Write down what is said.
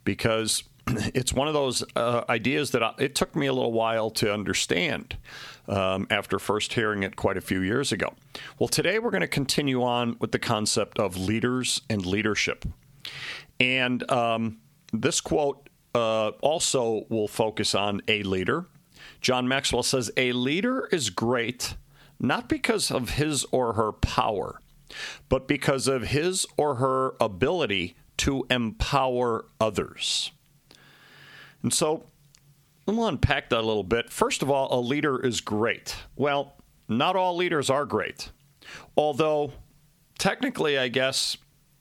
because it's one of those uh, ideas that I, it took me a little while to understand um, after first hearing it quite a few years ago well, today we're going to continue on with the concept of leaders and leadership, and um, this quote uh, also will focus on a leader. John Maxwell says a leader is great not because of his or her power, but because of his or her ability to empower others. And so, let we'll me unpack that a little bit. First of all, a leader is great. Well. Not all leaders are great. Although, technically, I guess